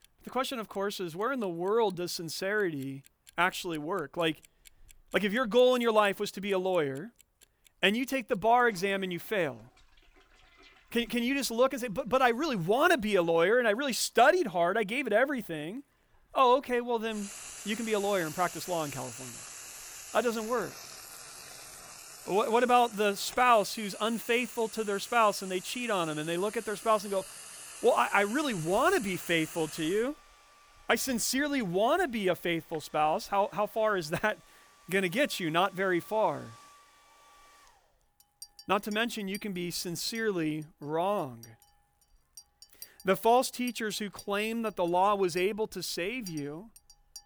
The question, of course, is where in the world does sincerity actually work? Like, like if your goal in your life was to be a lawyer and you take the bar exam and you fail, can, can you just look and say, but, but I really want to be a lawyer and I really studied hard, I gave it everything? Oh, okay, well, then you can be a lawyer and practice law in California. That doesn't work. What about the spouse who's unfaithful to their spouse and they cheat on them and they look at their spouse and go, Well, I really want to be faithful to you. I sincerely want to be a faithful spouse. How, how far is that going to get you? Not very far. Not to mention, you can be sincerely wrong. The false teachers who claim that the law was able to save you